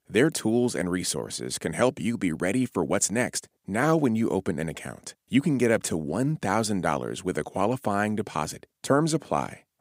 their tools and resources can help you be ready for what's next. Now when you open an account, you can get up to $1,000 with a qualifying deposit. Terms apply.